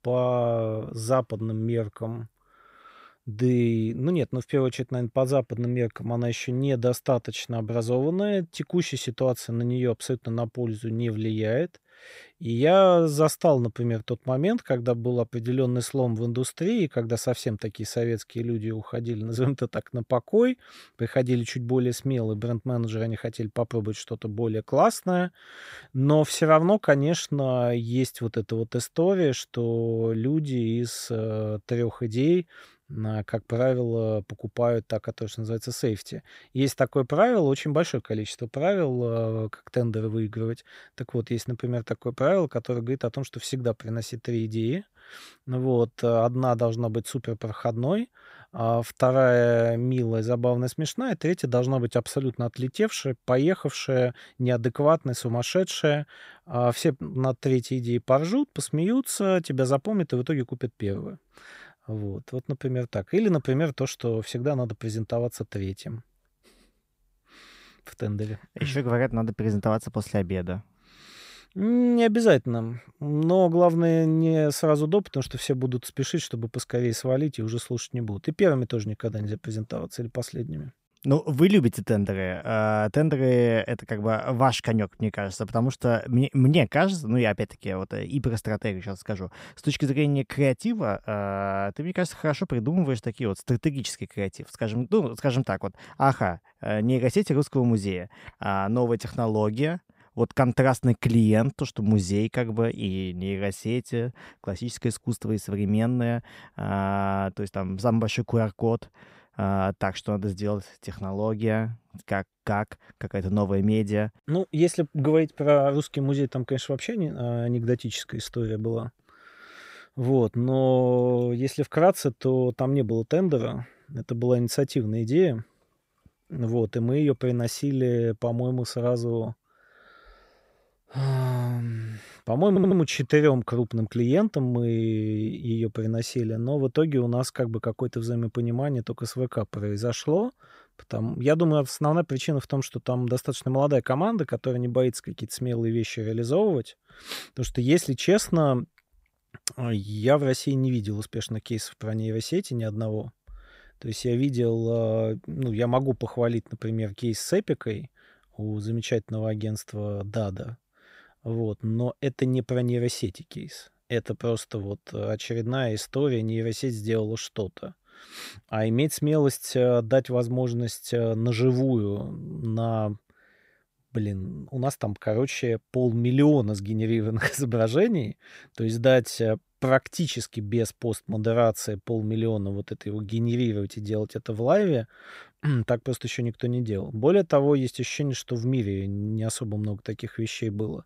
по западным меркам. Да и, ну нет, ну в первую очередь, наверное, по западным меркам она еще недостаточно образованная. Текущая ситуация на нее абсолютно на пользу не влияет. И я застал, например, тот момент, когда был определенный слом в индустрии, когда совсем такие советские люди уходили, назовем это так, на покой. Приходили чуть более смелые бренд-менеджеры, они хотели попробовать что-то более классное. Но все равно, конечно, есть вот эта вот история, что люди из э, трех идей, как правило покупают, так это что называется, сейфти. Есть такое правило, очень большое количество правил, как тендеры выигрывать. Так вот, есть, например, такое правило, которое говорит о том, что всегда приносит три идеи. Вот, одна должна быть суперпроходной, вторая милая, забавная, смешная, третья должна быть абсолютно отлетевшая, поехавшая, неадекватная, сумасшедшая. Все на третьей идеи поржут, посмеются, тебя запомнят и в итоге купят первую. Вот. вот, например, так. Или, например, то, что всегда надо презентоваться третьим в тендере. Еще говорят, надо презентоваться после обеда. Не обязательно. Но главное не сразу до, потому что все будут спешить, чтобы поскорее свалить и уже слушать не будут. И первыми тоже никогда нельзя презентоваться или последними. Ну, вы любите тендеры. Тендеры это как бы ваш конек, мне кажется, потому что мне, мне кажется, ну я опять-таки вот и про стратегию сейчас скажу. С точки зрения креатива, ты, мне кажется, хорошо придумываешь такие вот стратегические креатив. Скажем, ну, скажем так: вот: аха, нейросети русского музея, новая технология, вот контрастный клиент то, что музей, как бы, и нейросети, классическое искусство и современное, то есть там самый большой QR-код. Uh, так что надо сделать технология, как, как, какая-то новая медиа. Ну, если говорить про русский музей, там, конечно, вообще не а, анекдотическая история была. Вот, но если вкратце, то там не было тендера, это была инициативная идея. Вот, и мы ее приносили, по-моему, сразу... По-моему, четырем крупным клиентам мы ее приносили, но в итоге у нас, как бы, какое-то взаимопонимание только с ВК произошло. Потому, я думаю, основная причина в том, что там достаточно молодая команда, которая не боится какие-то смелые вещи реализовывать. Потому что, если честно, я в России не видел успешных кейсов про нейросети ни одного. То есть я видел ну, я могу похвалить, например, кейс с Эпикой у замечательного агентства ДАДА. Вот. Но это не про нейросети кейс. Это просто вот очередная история, нейросеть сделала что-то. А иметь смелость дать возможность на живую, на... Блин, у нас там, короче, полмиллиона сгенерированных изображений. То есть дать Практически без постмодерации полмиллиона вот это его генерировать и делать это в лайве так просто еще никто не делал. Более того, есть ощущение, что в мире не особо много таких вещей было.